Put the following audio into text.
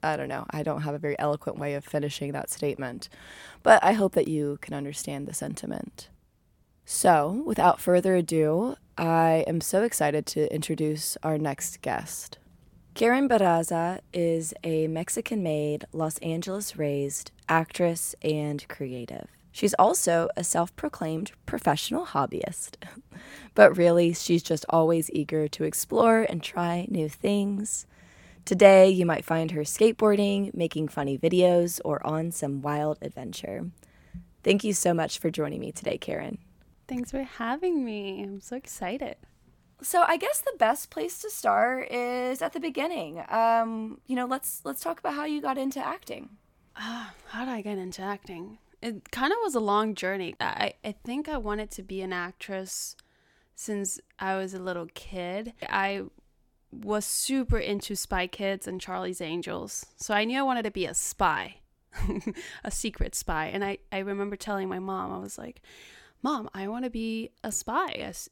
I don't know. I don't have a very eloquent way of finishing that statement. But I hope that you can understand the sentiment. So, without further ado, I am so excited to introduce our next guest Karen Barraza is a Mexican made, Los Angeles raised actress and creative. She's also a self-proclaimed professional hobbyist, but really, she's just always eager to explore and try new things. Today, you might find her skateboarding, making funny videos, or on some wild adventure. Thank you so much for joining me today, Karen. Thanks for having me. I'm so excited. So, I guess the best place to start is at the beginning. Um, you know, let's let's talk about how you got into acting. Oh, how did I get into acting? It kind of was a long journey. I, I think I wanted to be an actress since I was a little kid. I was super into Spy Kids and Charlie's Angels. So I knew I wanted to be a spy, a secret spy. And I, I remember telling my mom, I was like, Mom, I want to be a spy, a,